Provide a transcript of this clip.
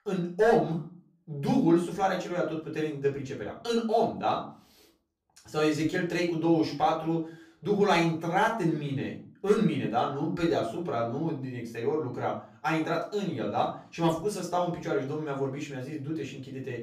în om, Duhul, suflarea celuia tot puternic de priceperea. În om, da? Sau Ezechiel 3 cu 24, Duhul a intrat în mine, în mine, da? Nu pe deasupra, nu din exterior lucra, a intrat în el, da? Și m-a făcut să stau în picioare, și Domnul mi-a vorbit și mi-a zis: Du-te și închide-te